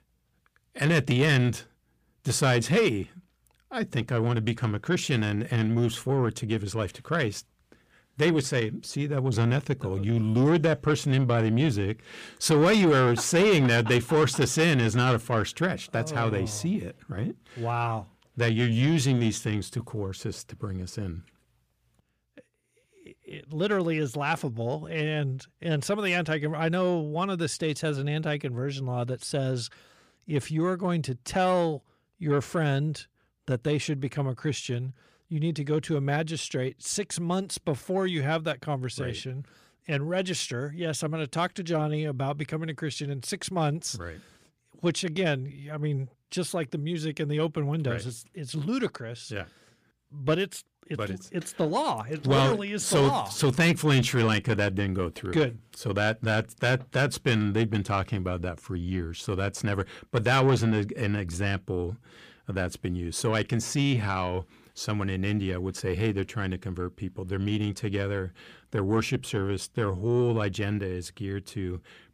And at the end, decides, hey, I think I want to become a Christian and, and moves forward to give his life to Christ. They would say, see, that was unethical. You lured that person in by the music. So, what you are saying that they forced us in is not a far stretch. That's oh. how they see it, right? Wow. That you're using these things to coerce us to bring us in. It literally is laughable, and and some of the anti I know one of the states has an anti conversion law that says if you are going to tell your friend that they should become a Christian, you need to go to a magistrate six months before you have that conversation right. and register. Yes, I'm going to talk to Johnny about becoming a Christian in six months. Right. Which again, I mean, just like the music and the open windows, right. it's it's ludicrous. Yeah. But it's. It's, but it's, it's the law. It well, literally is so, the law. so thankfully in Sri Lanka that didn't go through. Good. So that that that that's been they've been talking about that for years. So that's never. But that was an an example that's been used. So I can see how someone in India would say, "Hey, they're trying to convert people. They're meeting together. Their worship service. Their whole agenda is geared to